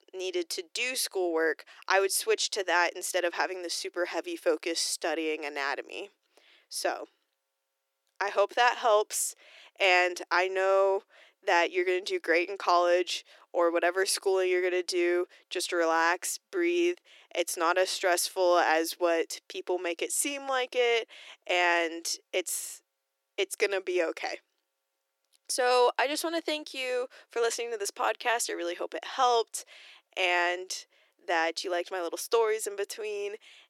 needed to do schoolwork i would switch to that instead of having the super heavy focus studying anatomy so i hope that helps and i know that you're going to do great in college or whatever schooling you're going to do just relax breathe it's not as stressful as what people make it seem like it and it's it's going to be okay so I just want to thank you for listening to this podcast. I really hope it helped, and that you liked my little stories in between.